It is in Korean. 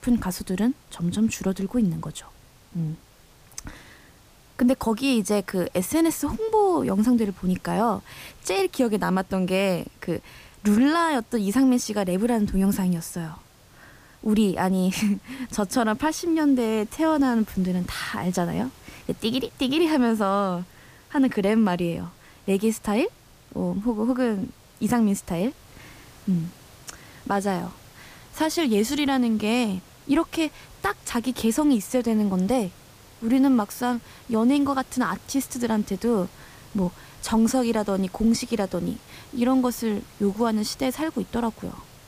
가수들은 점점 줄어들고 있는 거죠. 음. 근데 거기 이제 그 SNS 홍보 영상들을 보니까요. 제일 기억에 남았던 게그 룰라였던 이상민 씨가 랩을 하는 동영상이었어요. 우리, 아니, 저처럼 80년대에 태어난 분들은 다 알잖아요. 그 띠기리띠기리 하면서 하는 그랩 말이에요. 레기 스타일? 어, 혹, 혹은 이상민 스타일? 음, 맞아요. 사실 예술이라는 게 이렇게 딱 자기 개성이 있어야 되는 건데 우리는 막상 연예인과 같은 아티스트들한테도 뭐 정석이라더니 공식이라더니 이런 것을 요구하는 시대에 살고 있더라고요.